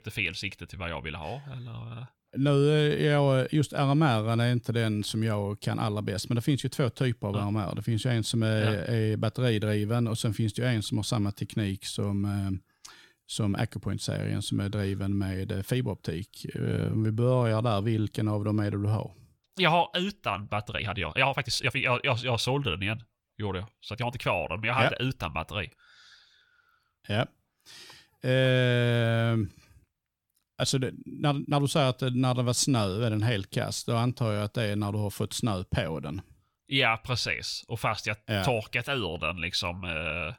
fel sikte till vad jag ville ha? Eller? Nu är jag, just RMR är inte den som jag kan allra bäst. Men det finns ju två typer av mm. RMR. Det finns ju en som är, ja. är batteridriven och sen finns det ju en som har samma teknik som som EchoPoint serien som är driven med fiberoptik. Om vi börjar där, vilken av dem är det du har? Jag har utan batteri hade jag. Jag har faktiskt, jag, jag, jag, jag sålde den igen, gjorde jag. Så att jag har inte kvar den, men jag hade ja. utan batteri. Ja. Eh, alltså, det, när, när du säger att det, när det var snö, är den helt kast då antar jag att det är när du har fått snö på den. Ja, precis. Och fast jag yeah. torkat ur den, liksom,